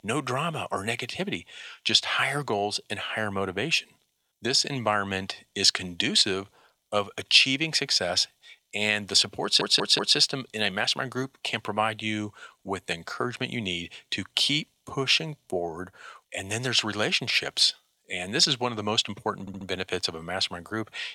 no drama or negativity, just higher goals and higher motivation this environment is conducive of achieving success and the support system in a mastermind group can provide you with the encouragement you need to keep pushing forward and then there's relationships and this is one of the most important benefits of a mastermind group